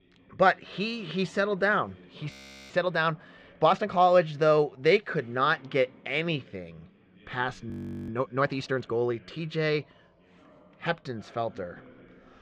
but he he settled down he settled down boston college though they could not get anything past no, northeastern's goalie tj heptons felter